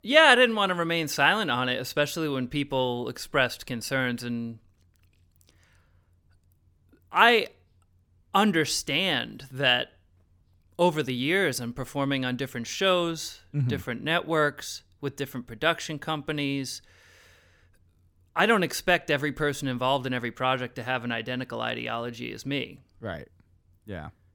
yeah, I didn't want to remain silent on it, especially when people expressed concerns. And I understand that over the years, I'm performing on different shows, mm-hmm. different networks, with different production companies. I don't expect every person involved in every project to have an identical ideology as me. Right. Yeah.